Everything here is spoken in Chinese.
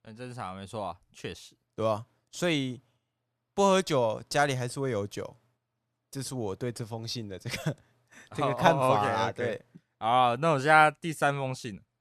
很正常，没错、啊，确实，对吧、啊？所以不喝酒，家里还是会有酒。这是我对这封信的这个这个看法啊、oh,。Oh, okay, okay. 对，好，那我现在第三封信